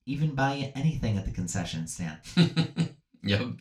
even buy you anything at the concession stand Yep.